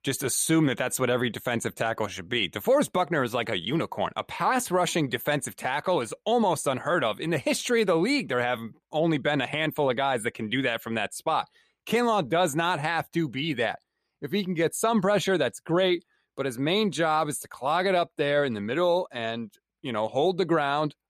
Just assume that that's what every defensive tackle should be. DeForest Buckner is like a unicorn. A pass rushing defensive tackle is almost unheard of in the history of the league. There have only been a handful of guys that can do that from that spot. Kinlaw does not have to be that. If he can get some pressure, that's great. But his main job is to clog it up there in the middle and you know hold the ground,